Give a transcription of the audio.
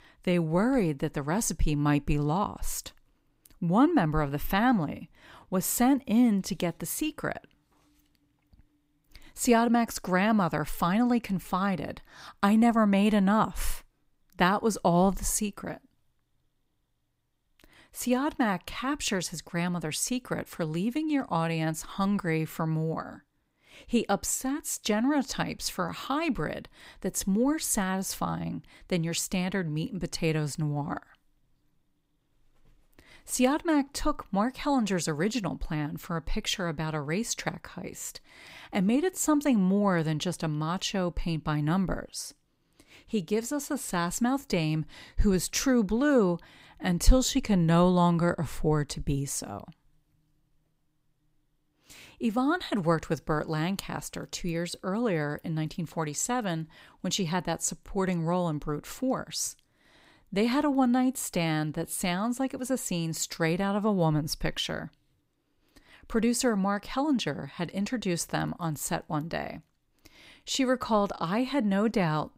they worried that the recipe might be lost. One member of the family was sent in to get the secret. Siadmak's grandmother finally confided, I never made enough. That was all the secret. Siadmak captures his grandmother's secret for leaving your audience hungry for more. He upsets generotypes for a hybrid that's more satisfying than your standard meat and potatoes noir. Siadmak took Mark Hellinger's original plan for a picture about a racetrack heist and made it something more than just a macho paint by numbers. He gives us a sass mouthed dame who is true blue until she can no longer afford to be so. Yvonne had worked with Burt Lancaster two years earlier in 1947 when she had that supporting role in Brute Force. They had a one night stand that sounds like it was a scene straight out of a woman's picture. Producer Mark Hellinger had introduced them on set one day. She recalled, I had no doubt